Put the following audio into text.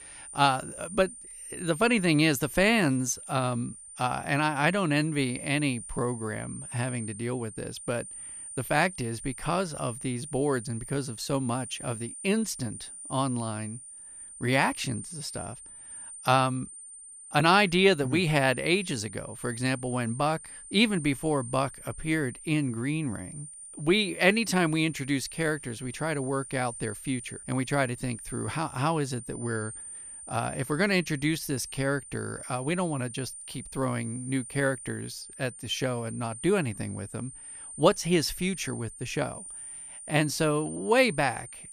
but the funny thing is, the fans. Um, uh, and I, I don't envy any program having to deal with this, but the fact is, because of these boards and because of so much of the instant online reactions to stuff, um, an idea that we had ages ago, for example, when Buck, even before Buck appeared in Green Ring, we, anytime we introduce characters, we try to work out their future, and we try to think through how how is it that we're uh, if we're going to introduce this character, uh, we don't want to just keep throwing new characters at the show and not do anything with them. What's his future with the show? And so, way back,